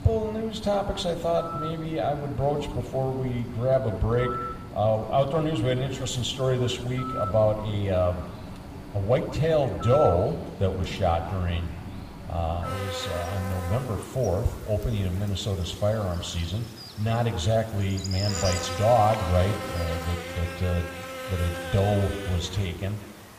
news topics I thought maybe I would broach before we grab a break. Uh, outdoor news, we had an interesting story this week about a, uh, a whitetail doe that was shot during, uh, it was uh, on November 4th, opening of Minnesota's firearm season. Not exactly man bites dog, right? Uh, that, that, uh, that a doe was taken.